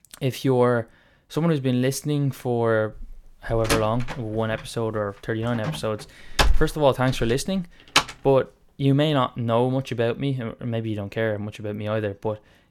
if you're someone who's been listening for however long, one episode or thirty nine episodes, first of all, thanks for listening. But you may not know much about me, or maybe you don't care much about me either. But